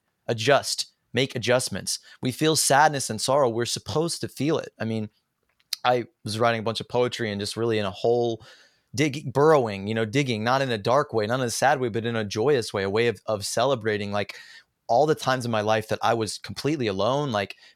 Adjust, make adjustments. We feel sadness and sorrow. We're supposed to feel it. I mean, I was writing a bunch of poetry and just really in a whole dig burrowing. You know, digging not in a dark way, not in a sad way, but in a joyous way, a way of of celebrating like all the times in my life that I was completely alone. Like